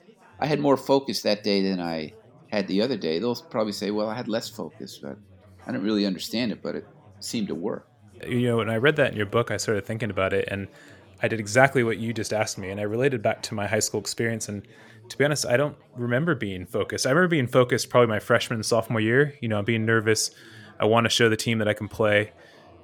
I had more focus that day than I had the other day. They'll probably say, well, I had less focus, but I do not really understand it, but it seemed to work. You know, when I read that in your book, I started thinking about it and I did exactly what you just asked me. And I related back to my high school experience. And to be honest, I don't remember being focused. I remember being focused probably my freshman and sophomore year. You know, I'm being nervous. I want to show the team that I can play.